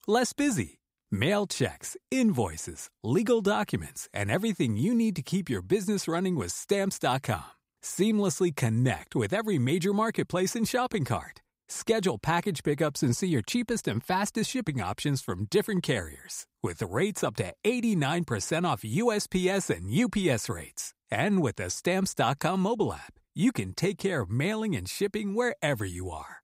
less busy. Mail checks, invoices, legal documents, and everything you need to keep your business running with Stamps.com. Seamlessly connect with every major marketplace and shopping cart. Schedule package pickups and see your cheapest and fastest shipping options from different carriers with rates up to 89% off USPS and UPS rates and with the Stamps.com mobile app. You can take care of mailing and shipping wherever you are.